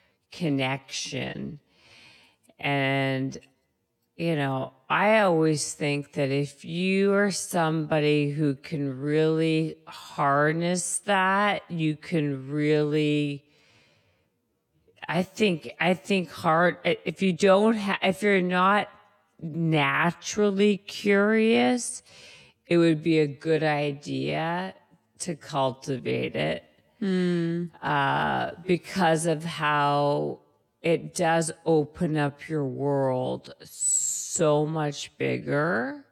connection and you know, I always think that if you are somebody who can really harness that, you can really. I think. I think hard. If you don't, ha- if you're not naturally curious, it would be a good idea to cultivate it mm. uh, because of how it does open up your world so much bigger